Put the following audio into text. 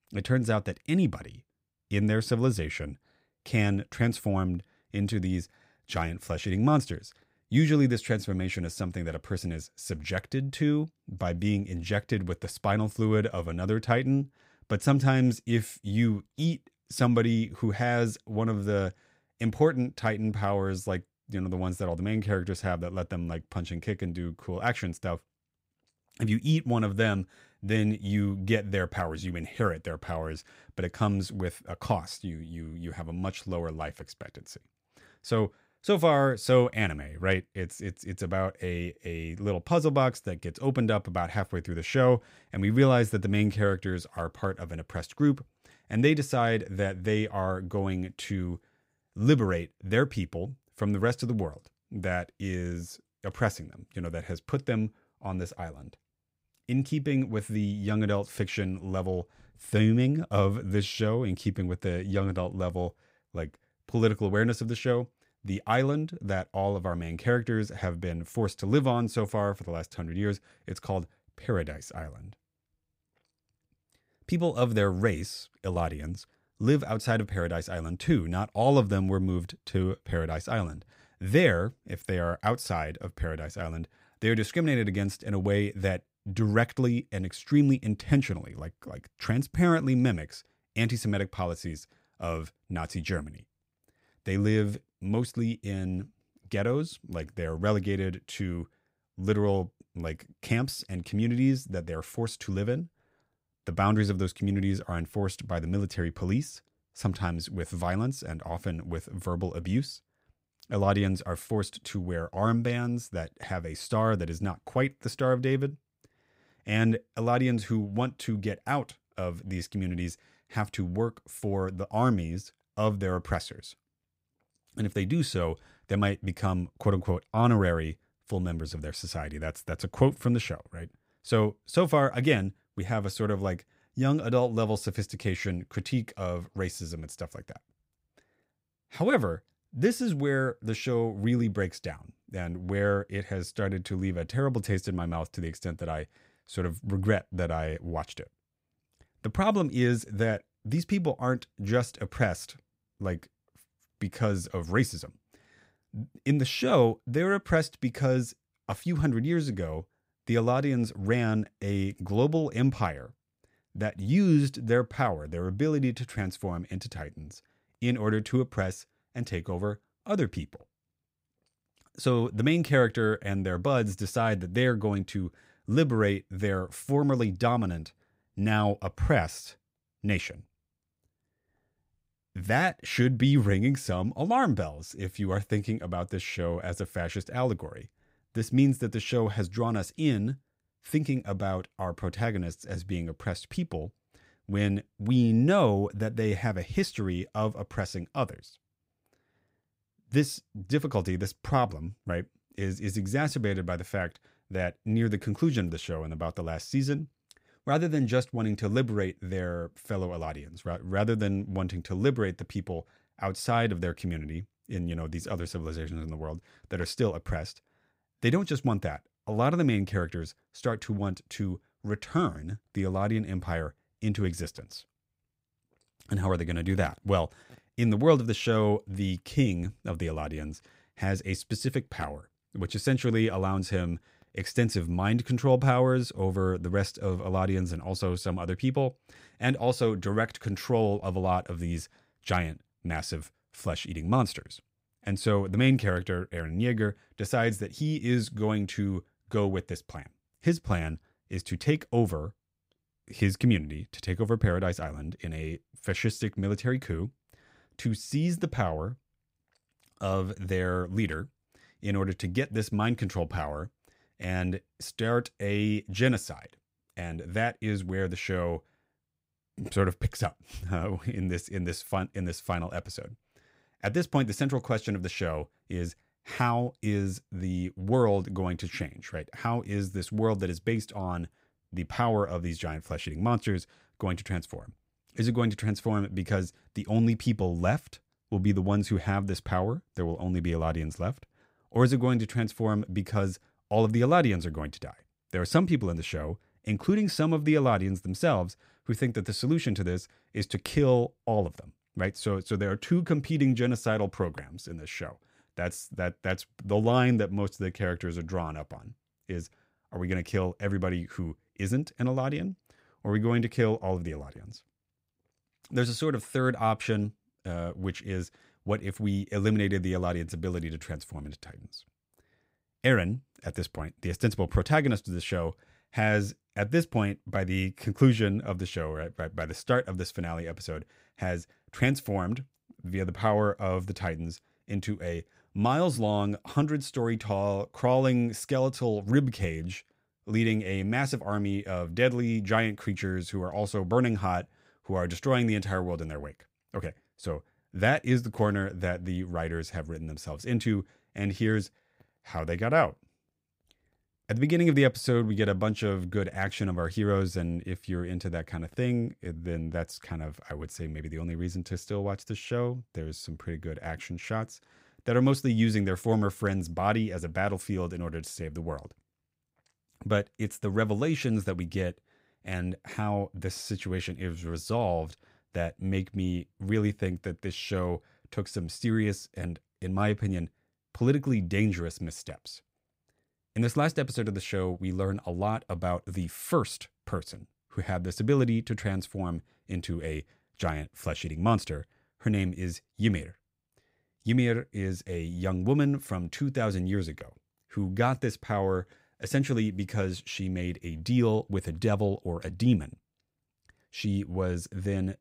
it turns out that anybody in their civilization can transform into these giant flesh-eating monsters usually this transformation is something that a person is subjected to by being injected with the spinal fluid of another titan but sometimes if you eat somebody who has one of the important titan powers like you know the ones that all the main characters have that let them like punch and kick and do cool action stuff if you eat one of them then you get their powers, you inherit their powers, but it comes with a cost. You, you, you have a much lower life expectancy. So, so far, so anime, right? It's, it's, it's about a, a little puzzle box that gets opened up about halfway through the show, and we realize that the main characters are part of an oppressed group, and they decide that they are going to liberate their people from the rest of the world that is oppressing them, you know, that has put them on this island in keeping with the young adult fiction level theming of this show, in keeping with the young adult level like political awareness of the show, the island that all of our main characters have been forced to live on so far for the last 100 years, it's called paradise island. people of their race, eladians, live outside of paradise island too. not all of them were moved to paradise island. there, if they are outside of paradise island, they are discriminated against in a way that directly and extremely intentionally like, like transparently mimics anti-semitic policies of nazi germany they live mostly in ghettos like they're relegated to literal like camps and communities that they're forced to live in the boundaries of those communities are enforced by the military police sometimes with violence and often with verbal abuse eladians are forced to wear armbands that have a star that is not quite the star of david and aladians who want to get out of these communities have to work for the armies of their oppressors and if they do so they might become quote unquote honorary full members of their society that's that's a quote from the show right so so far again we have a sort of like young adult level sophistication critique of racism and stuff like that however this is where the show really breaks down and where it has started to leave a terrible taste in my mouth to the extent that i Sort of regret that I watched it. The problem is that these people aren't just oppressed, like because of racism. In the show, they're oppressed because a few hundred years ago, the Elodians ran a global empire that used their power, their ability to transform into titans, in order to oppress and take over other people. So the main character and their buds decide that they're going to liberate their formerly dominant now oppressed nation that should be ringing some alarm bells if you are thinking about this show as a fascist allegory this means that the show has drawn us in thinking about our protagonists as being oppressed people when we know that they have a history of oppressing others this difficulty this problem right is is exacerbated by the fact that near the conclusion of the show and about the last season rather than just wanting to liberate their fellow eladians rather than wanting to liberate the people outside of their community in you know these other civilizations in the world that are still oppressed they don't just want that a lot of the main characters start to want to return the eladian empire into existence and how are they going to do that well in the world of the show the king of the eladians has a specific power which essentially allows him extensive mind control powers over the rest of Aladians and also some other people, and also direct control of a lot of these giant, massive flesh-eating monsters. And so the main character, Aaron Yeager, decides that he is going to go with this plan. His plan is to take over his community, to take over Paradise Island in a fascistic military coup, to seize the power of their leader in order to get this mind control power, and start a genocide and that is where the show sort of picks up uh, in this in this fun in this final episode at this point the central question of the show is how is the world going to change right how is this world that is based on the power of these giant flesh-eating monsters going to transform is it going to transform because the only people left will be the ones who have this power there will only be aladins left or is it going to transform because all of the Eladians are going to die. There are some people in the show, including some of the Eladians themselves, who think that the solution to this is to kill all of them. Right. So, so there are two competing genocidal programs in this show. That's that. That's the line that most of the characters are drawn up on. Is, are we going to kill everybody who isn't an Eladian, or are we going to kill all of the Eladians? There's a sort of third option, uh, which is, what if we eliminated the Eladians' ability to transform into titans? aaron at this point the ostensible protagonist of the show has at this point by the conclusion of the show right by, by the start of this finale episode has transformed via the power of the titans into a miles long hundred story tall crawling skeletal rib cage leading a massive army of deadly giant creatures who are also burning hot who are destroying the entire world in their wake okay so that is the corner that the writers have written themselves into and here's How they got out. At the beginning of the episode, we get a bunch of good action of our heroes. And if you're into that kind of thing, then that's kind of, I would say, maybe the only reason to still watch this show. There's some pretty good action shots that are mostly using their former friend's body as a battlefield in order to save the world. But it's the revelations that we get and how this situation is resolved that make me really think that this show took some serious and, in my opinion, politically dangerous missteps in this last episode of the show we learn a lot about the first person who had this ability to transform into a giant flesh eating monster her name is ymir ymir is a young woman from 2000 years ago who got this power essentially because she made a deal with a devil or a demon she was then